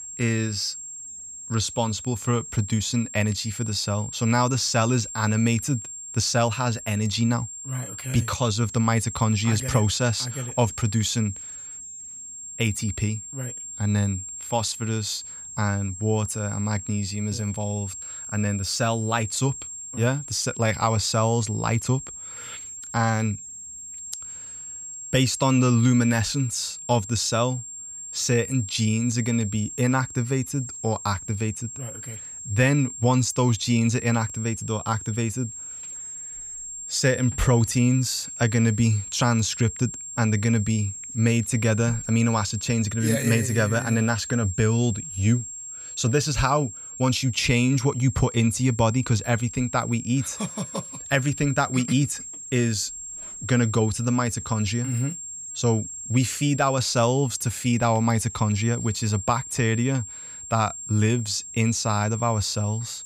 is responsible for producing energy for the cell. So now the cell is animated. The cell has energy now. Right. Okay. Because of the mitochondria's process of producing ATP. Right. And then phosphorus. And water and magnesium is yeah. involved, and then the cell lights up. Okay. Yeah. The ce- like our cells light up. And based on the luminescence of the cell, certain genes are gonna be inactivated or activated. Right, okay. Then once those genes are inactivated or activated, certain proteins are gonna be transcripted and they're gonna be. Made together, amino acid chains are going to be yeah, made yeah, together, yeah, yeah, yeah. and then that's going to build you. So, this is how once you change what you put into your body, because everything that we eat, everything that we eat is going to go to the mitochondria. Mm-hmm. So, we feed ourselves to feed our mitochondria, which is a bacteria that lives inside of our cells,